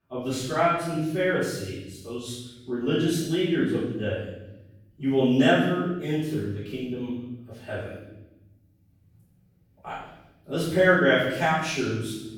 of the scribes and pharisees those religious leaders of the day you will never enter the kingdom of heaven wow now this paragraph captures